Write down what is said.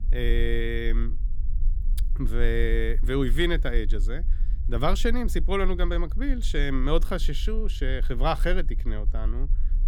זמן. ו- והוא הבין את האג' הזה. דבר שני הם סיפרו לנו גם במקביל שהם מאוד חששו שחברה אחרת תקנה אותנו.